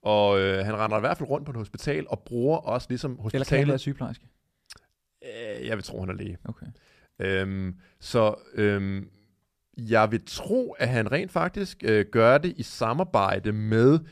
og uh, han render i hvert fald rundt på et hospital og bruger også ligesom hospitalet. eller kan han være sygeplejerske uh, jeg vil tro han er læge okay. Øhm, så øhm, jeg vil tro, at han rent faktisk øh, gør det i samarbejde med